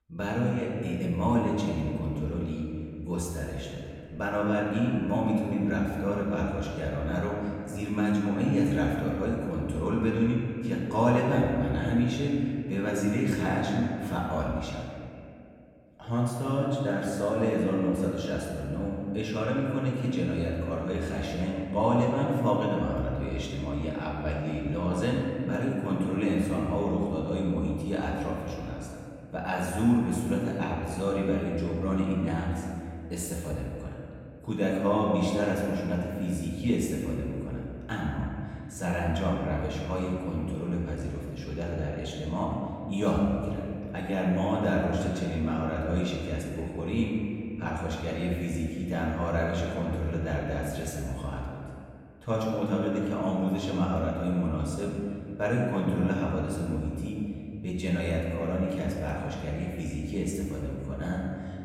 برای اعمال چنین کنترلی گسترش داده. بنابراین ما میتونیم رفتار پرخاشگرانه رو زیر مجموعه ای از رفتارهای کنترل بدونیم که غالبا و نه همیشه به وسیله خشم فعال میشن. هانس در سال 1969 اشاره میکنه که جنایتکارهای خشن غالبا فاقد مهارت های اجتماعی اولیه لازم برای کنترل انسان ها و رخداد محیطی اطرافشون هستند و از زور به صورت ابزاری برای جبران این نقص استفاده میکنند. کودک ها بیشتر از خشونت فیزیکی استفاده میکنند، اما سرانجام روش های کنترل پذیرفته شده را در اجتماع یاد میگیرند. اگر ما در رشد چنین مهارت شکست بخوریم پرخاشگری فیزیکی تنها روش کنترل در دسترس ما خواهد بود. تاچ معتقده که آموزش مهارت های مناسب برای کنترل حوادث محیطی به جنایتکارانی که از پرخاشگری فیزیکی استفاده میکنن